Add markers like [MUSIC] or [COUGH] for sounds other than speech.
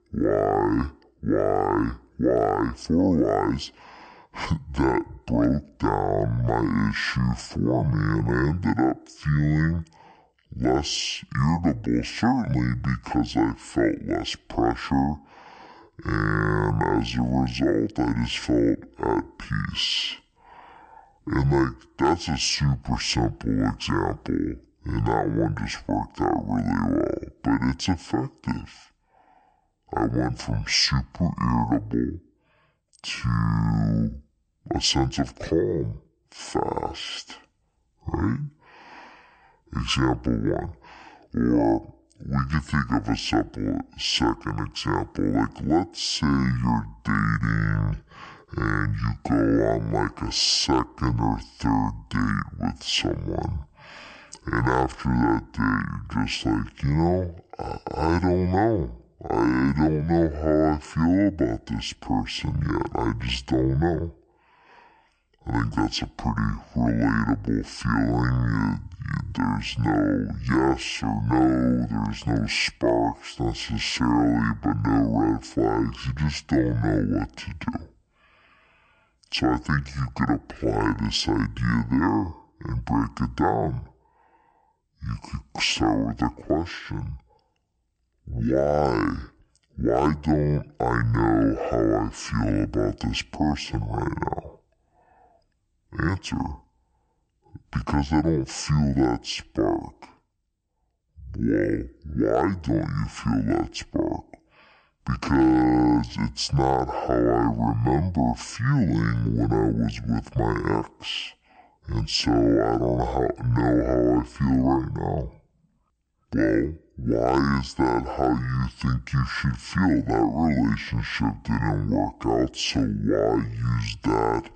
why, why, why four whys [LAUGHS] that broke down my issue for me. And I ended up feeling less irritable, certainly because I felt less pressure. And as a result, I just felt at peace and like that's a super simple example and that one just worked out really well but it's effective i went from super irritable to a sense of calm fast right example one or we could think of a second example like let's say you're dating and you go on like a second or third date with someone and after that date you're just like you know i don't know i don't know how i feel about this person yet i just don't know I think that's a pretty relatable feeling. You, you, there's no yes or no. There's no sparks necessarily, but no red flags. You just don't know what to do. So I think you could apply this idea there and break it down. You could start with a question. Why? Why don't I know how I feel about this person right now? Answer. Because I don't feel that spark. Well, why don't you feel that spark? Because it's not how I remember feeling when I was with my ex. And so I don't know how I feel right now. Well, why is that how you think you should feel? That relationship didn't work out. So why use that